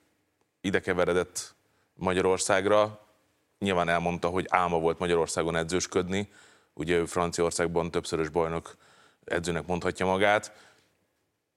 idekeveredett Magyarországra, nyilván elmondta, hogy álma volt Magyarországon edzősködni, ugye ő Franciaországban többszörös bajnok edzőnek mondhatja magát,